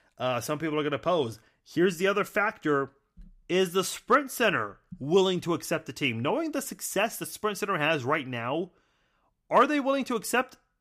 some people are going to pose. Here's the other factor: is the Sprint Center willing to accept the team? Knowing the success the Sprint Center has right now, are they willing to accept?